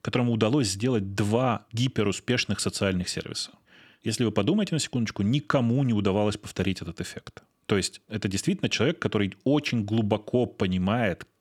которому удалось сделать два гиперуспешных социальных сервиса. Если вы подумаете на секундочку, никому не удавалось повторить этот эффект. То есть это действительно человек, который очень глубоко понимает,